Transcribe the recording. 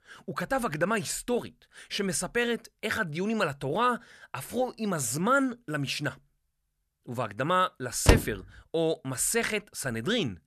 הוא כתב הקדמה היסטורית, שמספרת איך הדיונים על התורה עברו עם הזמן למשנה. ובהקדמה לספר, או מסכת סנהדרין,